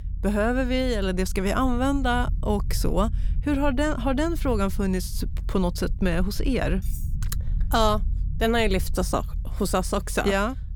behöver vi eller det ska vi använda och så. Hur har, den, har den frågan funnits på något sätt med hos er? Ja, den har ju lyfts hos oss också. Ja.